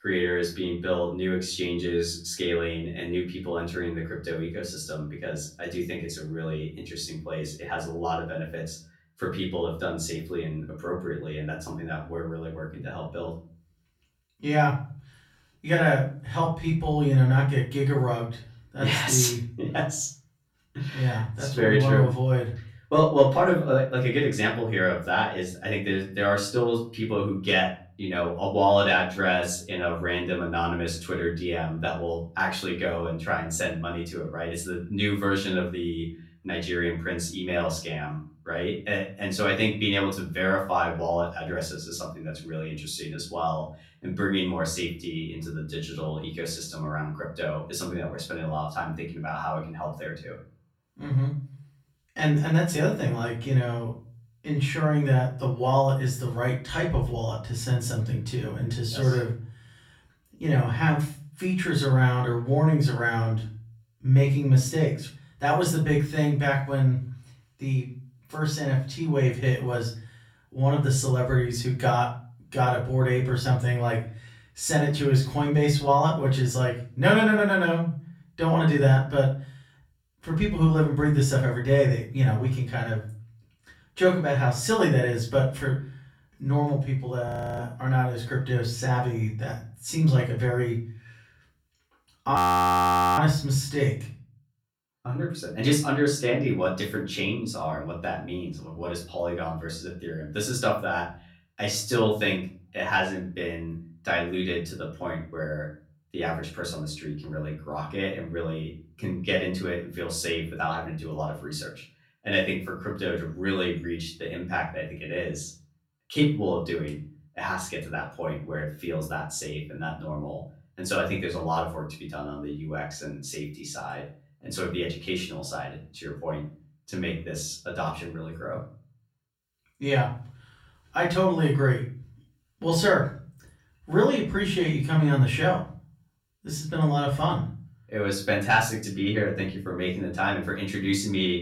being built, new exchanges scaling, and new people entering the crypto ecosystem. Because I do think it's a really interesting place. It has a lot of benefits for people if done safely and appropriately. And that's something that we're really working to help build. Yeah, you gotta help people. You know, not get giga-rugged. That's yes. the yes. Yeah, that's it's very what true. Want to avoid well. Well, part of uh, like a good example here of that is I think there there are still people who get you know a wallet address in a random anonymous twitter dm that will actually go and try and send money to it right it's the new version of the nigerian prince email scam right and so i think being able to verify wallet addresses is something that's really interesting as well and bringing more safety into the digital ecosystem around crypto is something that we're spending a lot of time thinking about how we can help there too mm-hmm. and and that's the other thing like you know ensuring that the wallet is the right type of wallet to send something to and to yes. sort of you know have features around or warnings around making mistakes that was the big thing back when the first nft wave hit was one of the celebrities who got got a board ape or something like sent it to his coinbase wallet which is like no no no no no no don't want to do that but for people who live and breathe this stuff every day they you know we can kind of joke about how silly that is but for normal people that are not as crypto savvy that seems like a very honest mistake 100% and just understanding what different chains are and what that means like what is polygon versus ethereum this is stuff that i still think it hasn't been diluted to the point where the average person on the street can really grok it and really can get into it and feel safe without having to do a lot of research and I think for crypto to really reach the impact that I think it is capable of doing, it has to get to that point where it feels that safe and that normal. And so I think there's a lot of work to be done on the UX and safety side and sort of the educational side, to your point, to make this adoption really grow. Yeah, I totally agree. Well, sir, really appreciate you coming on the show. This has been a lot of fun. It was fantastic to be here. Thank you for making the time and for introducing me,